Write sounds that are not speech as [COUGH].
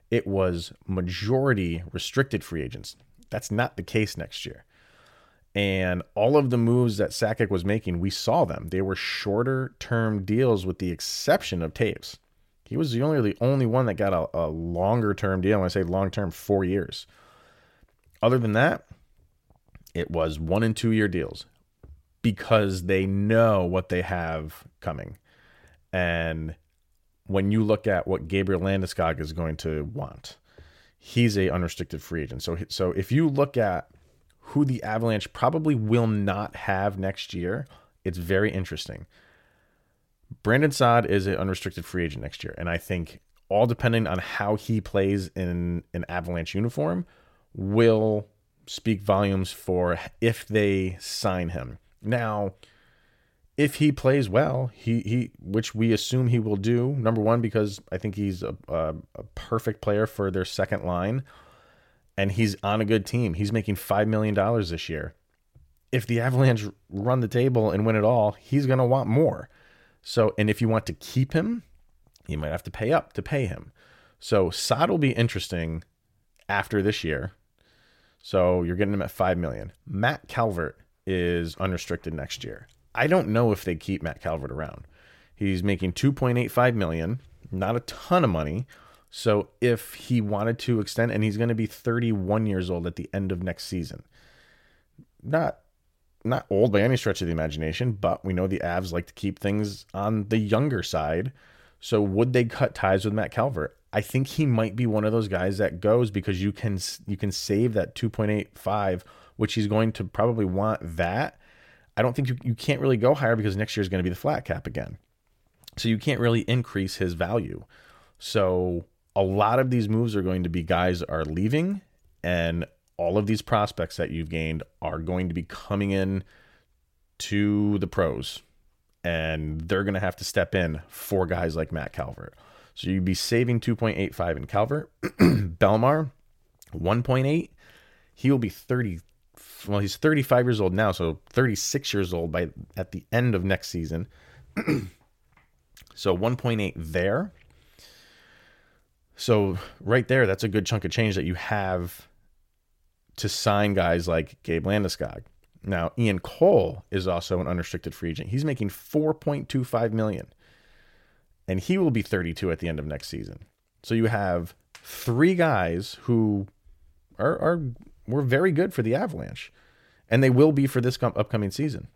it was majority restricted free agents. That's not the case next year. And all of the moves that Sackick was making, we saw them. They were shorter term deals with the exception of tapes. He was the only the only one that got a, a longer term deal, when I say long term 4 years. Other than that, it was one and two year deals because they know what they have coming. And when you look at what Gabriel Landeskog is going to want, he's a unrestricted free agent. So so if you look at who the Avalanche probably will not have next year, it's very interesting. Brandon Saad is an unrestricted free agent next year and I think all depending on how he plays in an Avalanche uniform will speak volumes for if they sign him. Now, if he plays well, he he which we assume he will do, number 1 because I think he's a a, a perfect player for their second line and he's on a good team. He's making 5 million dollars this year. If the Avalanche run the table and win it all, he's going to want more. So, and if you want to keep him, you might have to pay up to pay him. So, Sod will be interesting after this year. So, you're getting him at five million. Matt Calvert is unrestricted next year. I don't know if they keep Matt Calvert around. He's making 2.85 million, not a ton of money. So if he wanted to extend, and he's gonna be 31 years old at the end of next season. Not not old by any stretch of the imagination but we know the avs like to keep things on the younger side so would they cut ties with matt calvert i think he might be one of those guys that goes because you can you can save that 2.85 which he's going to probably want that i don't think you, you can't really go higher because next year is going to be the flat cap again so you can't really increase his value so a lot of these moves are going to be guys are leaving and all of these prospects that you've gained are going to be coming in to the pros and they're going to have to step in for guys like Matt Calvert. So you'd be saving 2.85 in Calvert, [CLEARS THROAT] Belmar, 1.8. He will be 30 well he's 35 years old now, so 36 years old by at the end of next season. [CLEARS THROAT] so 1.8 there. So right there that's a good chunk of change that you have to sign guys like gabe landeskog now ian cole is also an unrestricted free agent he's making 4.25 million and he will be 32 at the end of next season so you have three guys who are, are were very good for the avalanche and they will be for this com- upcoming season